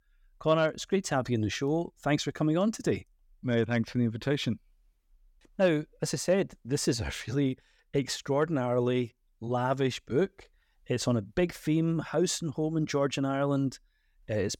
Connor, it's great to have you on the show. Thanks for coming on today. May thanks for the invitation. Now, as I said, this is a really extraordinarily lavish book. It's on a big theme House and Home in Georgian Ireland. It's